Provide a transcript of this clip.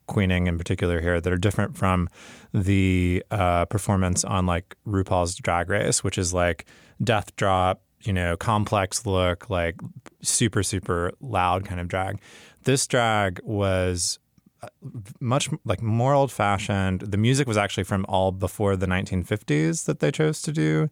queening in particular here. That are different from the uh, performance on like RuPaul's Drag Race, which is like death drop, you know, complex look, like super super loud kind of drag. This drag was. Much like more old-fashioned, the music was actually from all before the 1950s that they chose to do.